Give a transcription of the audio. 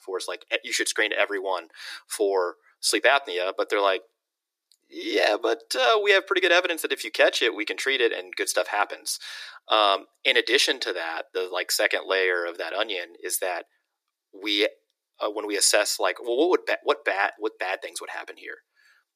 Force. Like, you should screen everyone for sleep apnea. But they're like, yeah, but uh, we have pretty good evidence that if you catch it, we can treat it and good stuff happens. Um, In addition to that, the like second layer of that onion is that we, uh, when we assess like, well, what would, what bad, what bad things would happen here?